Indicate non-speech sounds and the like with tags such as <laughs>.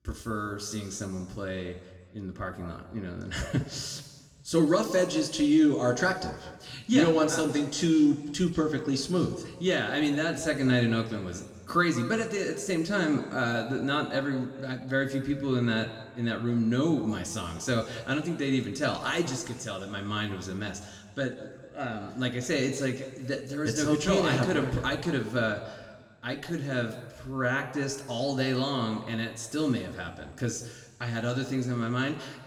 prefer seeing someone play in the parking lot, you know, then. <laughs> so rough edges to you are attractive. Yeah, you don't want something uh, too, too perfectly smooth. Yeah. I mean that second night in Oakland was crazy, but at the, at the same time, uh, not every, very few people in that, in that room know my song. So I don't think they'd even tell. I just could tell that my mind was a mess. But, um, like I say, it's like th- there was it's no okay control. I could have, I could have, uh, I could have practiced all day long and it still may have happened because I had other things in my mind.